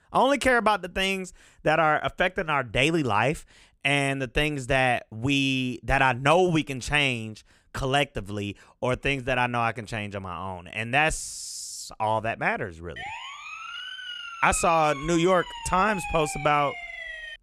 I only care about the things that are affecting our daily life and the things that we that I know we can change collectively or things that I know I can change on my own. And that's all that matters really i saw a new york times post about